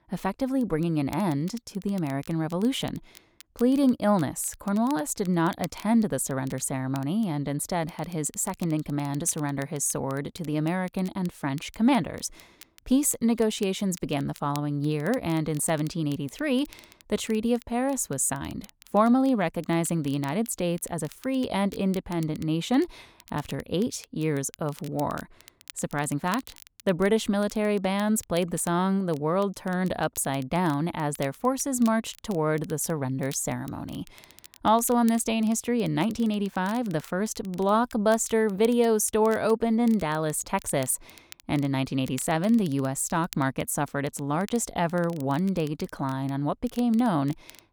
effectively bringing an end to the American Revolution. Pleading illness, Cornwallis did not attend the surrender ceremony and instead had his second in command surrender his sword to the American and French commanders. Peace negotiations began the following year, and in 1783, the Treaty of Paris was signed. Formally recognizing the United States as a free and independent nation after eight years of war. Surprising fact the British military bands played the song The World Turned Upside Down as their forces marched toward the surrender ceremony. Also, on this day in history, in 1985, the first blockbuster video store opened in Dallas, Texas. And in 1987, the U.S. stock market suffered its largest ever one day decline on what became known